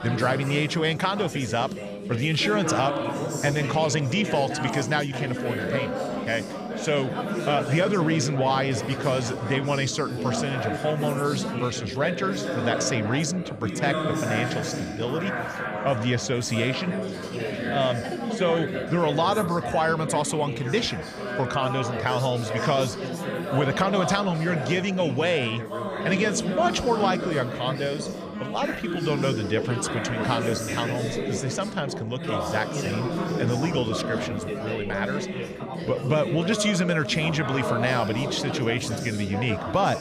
them driving the HOA and condo fees up or the insurance up, and then causing defaults because now you can't afford your payment. Okay. So, uh, the other reason why is because they want a certain percentage of homeowners versus renters for that same reason to protect the financial stability of the association. Um, so there are a lot of requirements also on condition for condos and townhomes because with a condo and townhome, you're giving away. And again, it's much more likely on condos, but a lot of people don't know the difference between condos and townhomes because they sometimes can look the exact same. And the legal description is what really matters. But but we'll just use them interchangeably for now, but each situation is going to be unique. But